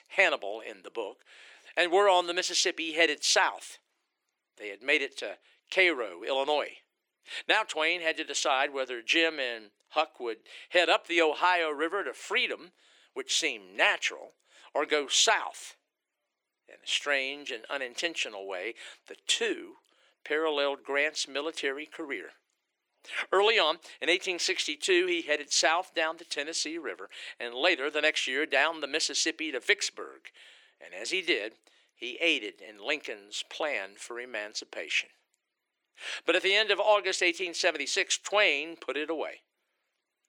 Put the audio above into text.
Hannibal in the book, and were on the Mississippi headed south. They had made it to Cairo, Illinois. Now Twain had to decide whether Jim and Huck would head up the Ohio River to freedom, which seemed natural or go south. In a strange and unintentional way, the two paralleled Grant's military career. Early on, in eighteen sixty two, he headed south down the Tennessee River, and later, the next year, down the Mississippi to Vicksburg, and as he did, he aided in Lincoln's plan for emancipation. But at the end of August, eighteen seventy six, Twain put it away.